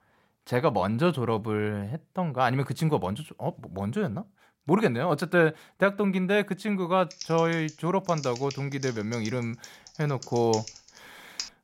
제가 먼저 졸업을 했던가 아니면 그 친구가 먼저 조, 어~ 먼저였나? 모르겠네요. 어쨌든 대학 동기인데 그 친구가 저희 졸업한다고 동기들 몇명 이름 해놓고